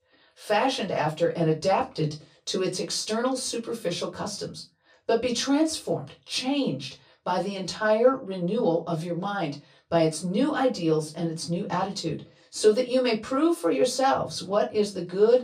Fashioned after and adapted to its external superficial customs, but be transformed, changed by the entire renewal of your mind, by its new ideals and its new attitude, so that you may prove for yourselves what is the good